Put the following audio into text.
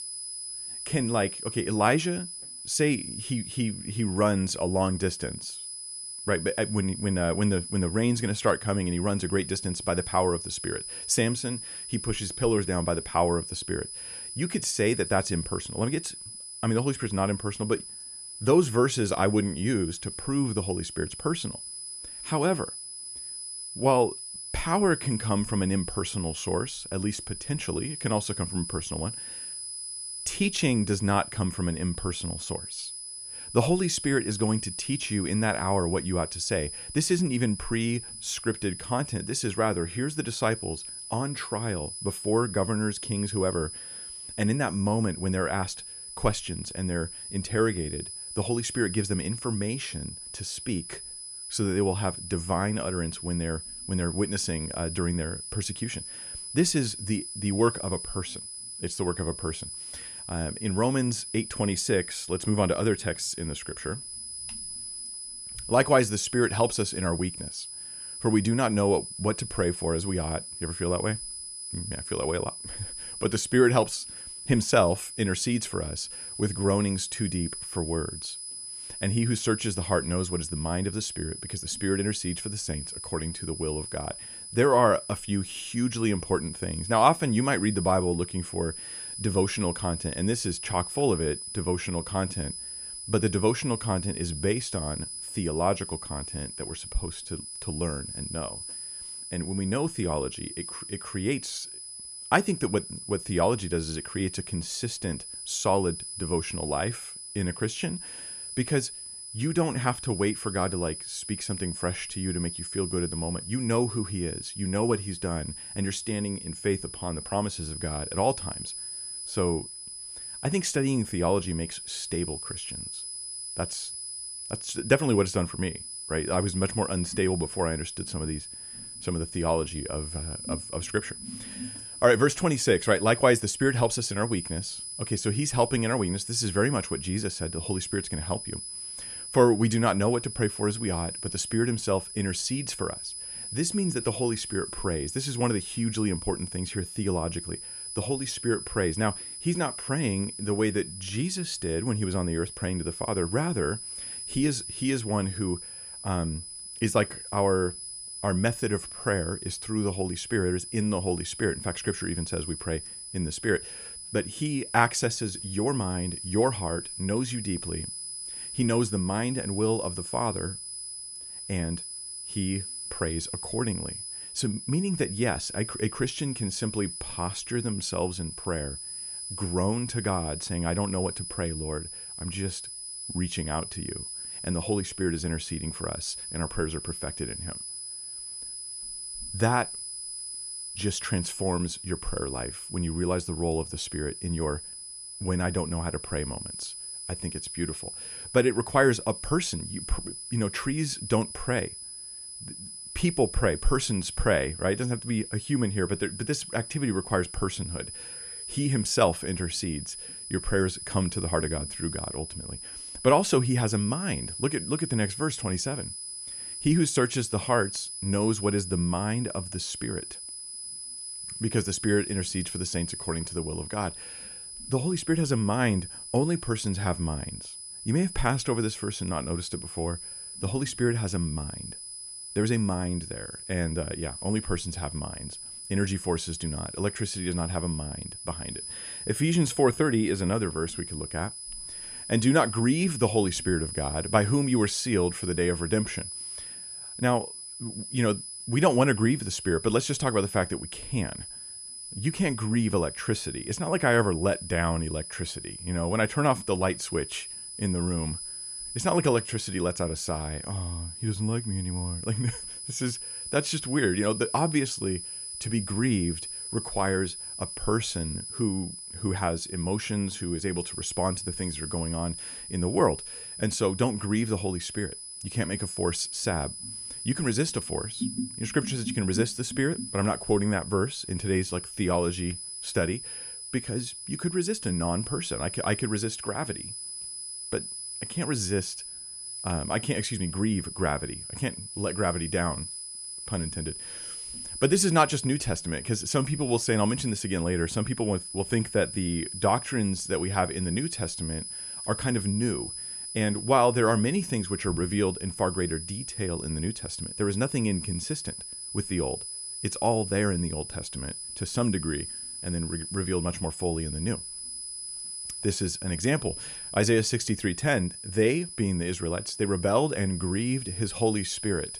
can like, okay, Elijah say he he he runs a long distance. Right, but when when uh, when the when the rain's going to start coming, and he runs a great distance by the power of the Spirit. Samson he pushes pillars down by the power of the Spirit. You could say that that's impersonal. Let me get. To, I mean, the Holy Spirit's not impersonal, but those verses I wouldn't use to prove the Holy Spirit's personal. However, while power can come from an impersonal source, at least potentially, it can also come from a personal one. Teaching does not come from an impersonal source the holy spirit is going to teach you in that hour what you ought to say this isn't even pre-scripted content this is rather here's the disciples on trial before governors kings whoever and in that moment when they're asked questions and they're interrogated the holy spirit gives them information to speak so that they will have divine utterance when they're when they're witnessing uh, during their persecution this is the the work of a person it's the work of a person um, in Romans 8:26, let's move on to other texts in the scripture. Likewise, the Spirit helps us in our weakness. for we do not know what, what to pray for as we ought. you ever feel that way? Yeah, I feel that way a lot. but the Spirit helps himself, intercedes for us with groanings too deep for words and he who searches the heart knows what is the mind of the spirit because the spirit intercedes for the saints according to the will of God there are a few hugely important things now often you might read the bible looking for devotional content and this is chock full of it devotional content but the devotional content is based on theological content that we're supposed to to learn and know and when we know theology it cr- it creates i think that what what theology does is it creates a consistent solid devotional life in a christian because you don't have to wait for god to like speak something fresh to you to make you feel good at the moment you know who he is you know what he's done and you're standing in faith upon the promises of god at all times so i think studying theology makes stable christians that's that's definitely what it's done for me right i was much more unstable before i understood some of these some of the theology of, uh, of, of scripture. All right, verse twenty six. Right, likewise the Spirit helps us in our weakness. Okay, so he's helping in our weakness. This is very much what Jesus said. The Holy Spirit's going to help you, for we do not know what to pray for as we ought, but the Spirit himself intercedes for us. This means that the Holy Spirit prays. This is one of the hugely important things here theologically. The Holy Spirit prays. Now he's not praying the way that Jesus did when he was on the earth praying to the Father. Rather, he is he is one who um, is like our our method of prayer is through the Holy Spirit, is in the Holy Spirit. In fact, scripture even says we pray in the Spirit. But He accesses your mind, your heart, knows you deeply. He knows the mind and will of the Father, and He prays accordingly. So, meaning that, yes, a Christian can simply posture themselves in prayer, groan to God, saying, I don't know what to pray, Lord. I'm just reaching out to you. And the Holy Spirit is interceding for us, and our prayers are perfected in Him that just transforms your prayer life when you realize the role of the spirit in your when I don't know how to pray moments I think it's beautiful but it requires a person you you know trees don't pray people pray persons pray right It doesn't have to be a human here but there, but this activity requires personhood. He himself intercedes your prayers come to the heart of God through God ultimately but also he has a mind look at look at the next verse 27. He who searches the hearts knows what is the mind of the spirit. Because the spirit intercedes for the saints according to the will of God. The Holy Spirit has a mind, only persons have minds. You may have passed over this verse and not noticed it before. The Holy Spirit has a mind. There is a mind there, and uh, yeah, only persons have minds. Energy forces do not. Electricity does not have a mind behind it. Ephesians 4:30 is another verse we could look at. And do not grieve the Holy Spirit of God, by whom you were sealed for the day of redemption. Now, you know, we don't want to grieve the spirit, but let's just talk about the fact that we can. You can't grieve electricity. It's not like I ever let down electricity. You know, when I turn off the light switch in the room, it's not like electricity lets out a sigh. Oh, he doesn't like me anymore. Like, this is, that's just weird. You know, the, obviously, to be grieved requires a person who, who has emotions, who is able to respond to the things that are going on in the world. And so, don't grieve the Holy Spirit. You can't make a force sad you can resist a force your scripture says you can resist the spirit but i'm not quoting that verse in today's like theology study because you could resist a non-person i could, I could resist gravity but i can't resist um, i can't excuse me grieve gravity i can't let gravity down pun intended but this is not just new testament because some people will say and i'll mention this again later some people will think that the doctrines that we have in the new testament are kind of new and while there are many things which are revealed in far greater detail in the New Testament, there is nothing inconsistent with the Old. It's all there in the Old Testament to some degree and then re- revealed much more fully in the New. This is an example. Isaiah 63 10, they being the Israelites, they rebelled and grieved his Holy Spirit.